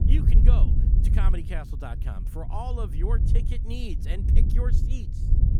You can go to comedycastle.com for all of your ticket needs and pick your seats.